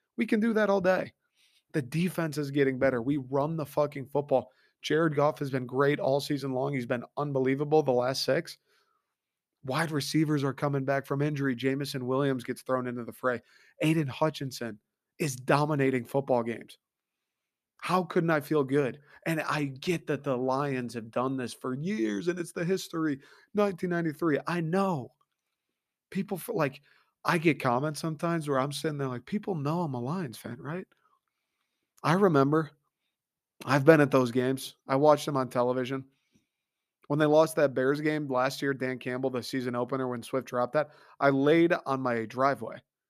We can do that all day. The defense is getting better. We run the fucking football. Jared Goff has been great all season long. He's been unbelievable the last six. Wide receivers are coming back from injury. Jamison Williams gets thrown into the fray. Aiden Hutchinson is dominating football games. How couldn't I feel good? And I get that the Lions have done this for years and it's the history. 1993. I know people like, I get comments sometimes where I'm sitting there like, people know I'm a Lions fan, right? I remember I've been at those games, I watched them on television. When they lost that Bears game last year, Dan Campbell, the season opener, when Swift dropped that, I laid on my driveway